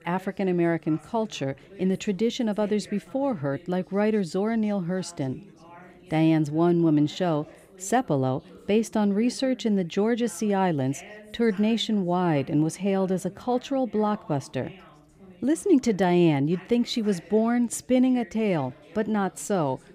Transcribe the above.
African American culture, in the tradition of others before her, like writer Zora Neale Hurston. Diane's one-woman show, Sepolo, based on research in the Georgia Sea Islands. Toured nationwide and was hailed as a cultural blockbuster. Listening to Diane, you'd think she was born spinning a tale, but not so.